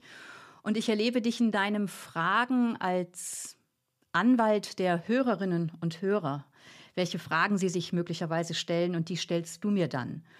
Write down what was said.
Und ich erlebe dich in deinem Fragen als Anwalt der Hörerinnen und Hörer, welche Fragen sie sich möglicherweise stellen und die stellst du mir dann.